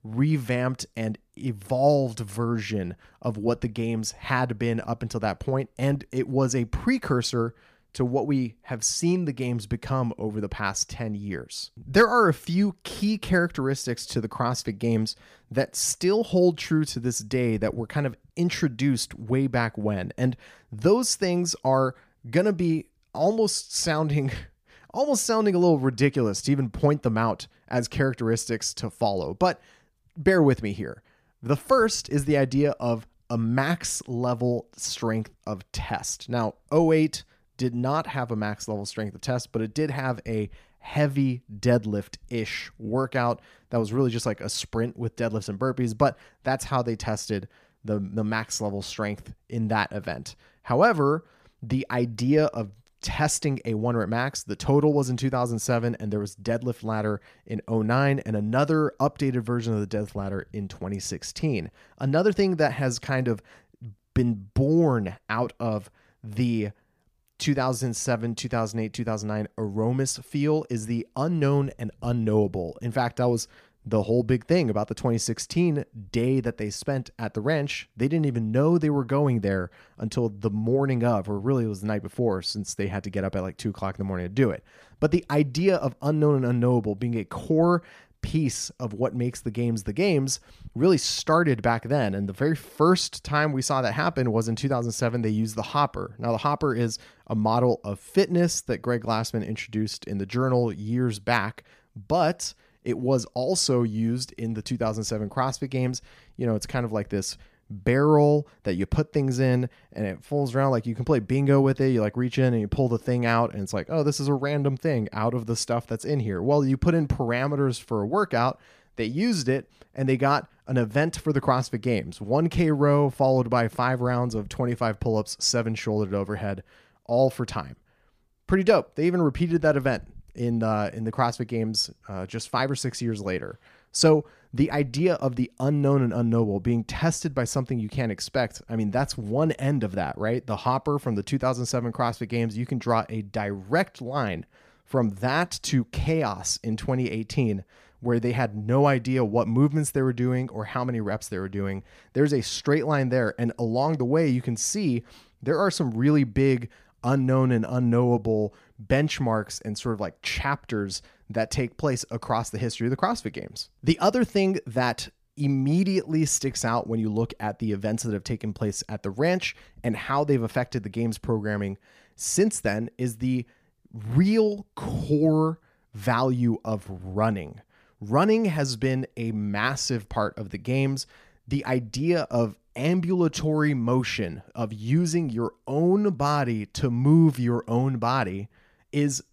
revamped and evolved version of what the games had been up until that point, and it was a precursor to what we have seen the games become over the past 10 years. There are a few key characteristics to the Crossfit games that still hold true to this day that were kind of introduced way back when. And those things are going to be almost sounding almost sounding a little ridiculous to even point them out as characteristics to follow, but bear with me here. The first is the idea of a max level strength of test. Now, 08 did not have a max level strength of test but it did have a heavy deadlift-ish workout that was really just like a sprint with deadlifts and burpees but that's how they tested the, the max level strength in that event however the idea of testing a one rep max the total was in 2007 and there was deadlift ladder in 09 and another updated version of the death ladder in 2016 another thing that has kind of been born out of the 2007, 2008, 2009, aromas feel is the unknown and unknowable. In fact, that was the whole big thing about the 2016 day that they spent at the ranch. They didn't even know they were going there until the morning of, or really it was the night before, since they had to get up at like two o'clock in the morning to do it. But the idea of unknown and unknowable being a core. Piece of what makes the games the games really started back then, and the very first time we saw that happen was in 2007. They used the hopper. Now, the hopper is a model of fitness that Greg Glassman introduced in the journal years back, but it was also used in the 2007 CrossFit games. You know, it's kind of like this. Barrel that you put things in, and it folds around. Like you can play bingo with it. You like reach in and you pull the thing out, and it's like, oh, this is a random thing out of the stuff that's in here. Well, you put in parameters for a workout. They used it, and they got an event for the CrossFit Games: 1K row followed by five rounds of 25 pull-ups, seven shouldered overhead, all for time. Pretty dope. They even repeated that event in the, in the CrossFit Games uh, just five or six years later. So, the idea of the unknown and unknowable being tested by something you can't expect, I mean, that's one end of that, right? The hopper from the 2007 CrossFit Games, you can draw a direct line from that to chaos in 2018, where they had no idea what movements they were doing or how many reps they were doing. There's a straight line there. And along the way, you can see there are some really big unknown and unknowable benchmarks and sort of like chapters that take place across the history of the CrossFit Games. The other thing that immediately sticks out when you look at the events that have taken place at the Ranch and how they've affected the games programming since then is the real core value of running. Running has been a massive part of the games. The idea of ambulatory motion of using your own body to move your own body is